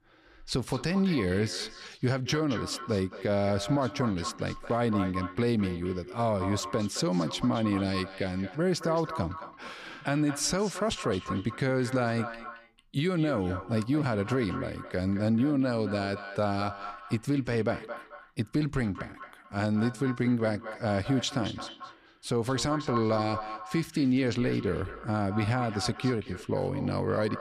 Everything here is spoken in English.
so for 10 years you have journalists like uh, smart journalists like writing and blaming you that oh you spent so much money like and where is the outcome and it's so frustrating because like you know like you had a dream like and, and you know that uh, it will pay back it will bring back and it will bring back uh, huge times so for example uh, 15 years later uh, we had a security flaw in our ID